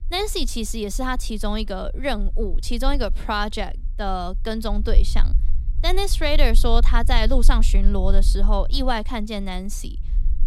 其实也是他其中一个任务、其中一个 project 的跟踪对象。Dennis Raider 说他在路上巡逻的时候，意外看见 Nancy，